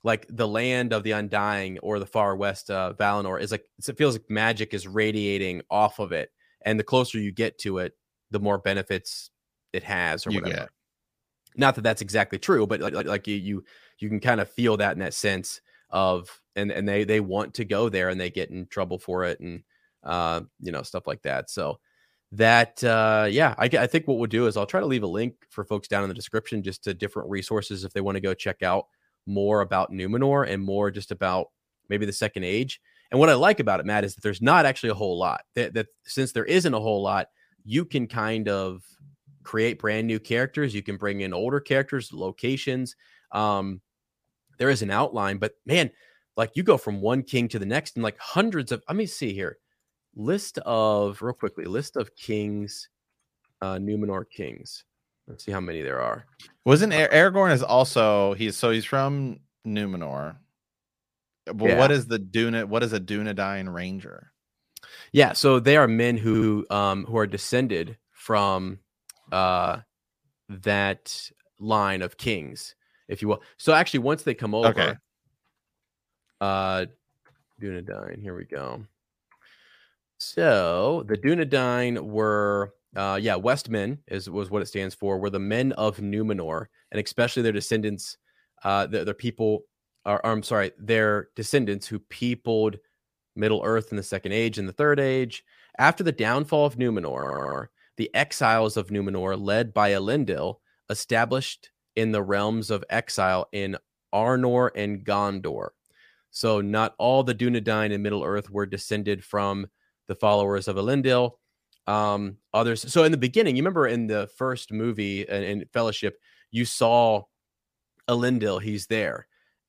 like the land of the Undying or the Far West of Valinor is like it feels like magic is radiating off of it and the closer you get to it, the more benefits it has or whatever not that that's exactly true but like you, you you can kind of feel that in that sense of and and they they want to go there and they get in trouble for it and uh you know stuff like that so that uh yeah i i think what we'll do is i'll try to leave a link for folks down in the description just to different resources if they want to go check out more about numenor and more just about maybe the second age and what i like about it matt is that there's not actually a whole lot that, that since there isn't a whole lot you can kind of Create brand new characters. You can bring in older characters. Locations. Um, there is an outline, but man, like you go from one king to the next, and like hundreds of. Let me see here. List of real quickly. List of kings. Uh, Numenor kings. Let's see how many there are. Wasn't a- Aragorn is also he's so he's from Numenor. Yeah. what is the Duna? What is a dying ranger? Yeah, so they are men who um, who are descended from uh that line of kings if you will so actually once they come over okay. uh dunedain here we go so the dunedain were uh yeah westmen is was what it stands for were the men of numenor and especially their descendants uh their, their people are I'm sorry their descendants who peopled middle earth in the second age and the third age after the downfall of numenor the exiles of númenor led by elendil established in the realms of exile in arnor and gondor so not all the dunedain in middle earth were descended from the followers of elendil um, others so in the beginning you remember in the first movie uh, in fellowship you saw elendil he's there